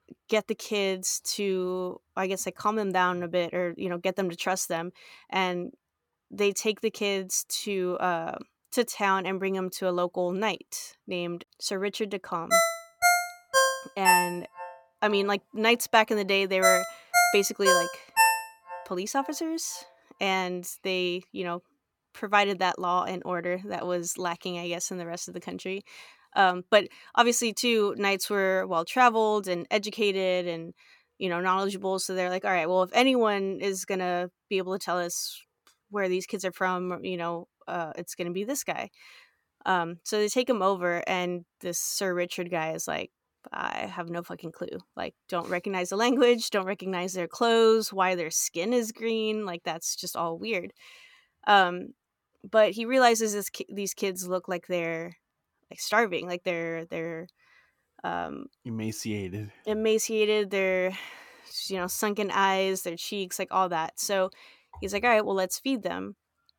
get the kids to i guess they calm them down a bit or you know get them to trust them and they take the kids to uh, to town and bring them to a local knight named Sir Richard de Com. And I mean, like knights back in the day, they were basically like police officers, and they, you know, provided that law and order that was lacking, I guess, in the rest of the country. Um, but obviously, too, knights were well traveled and educated, and you know, knowledgeable. So they're like, all right, well, if anyone is gonna be able to tell us where these kids are from, you know. Uh, it's gonna be this guy um, so they take him over and this Sir Richard guy is like I have no fucking clue like don't recognize the language don't recognize their clothes why their skin is green like that's just all weird um, but he realizes this ki- these kids look like they're like starving like they're they're um, emaciated emaciated their you know sunken eyes their cheeks like all that so he's like all right well let's feed them